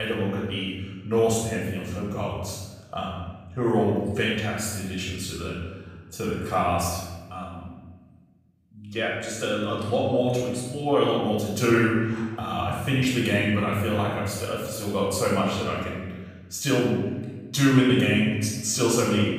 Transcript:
look at the Norse pantheon of the gods um, who are all fantastic additions to the, to the cast. Um, yeah. Just a, a lot more to explore a lot more to do. Uh, I finished the game, but I feel like I've, st- I've still got so much that I can still do in the game. T- still so many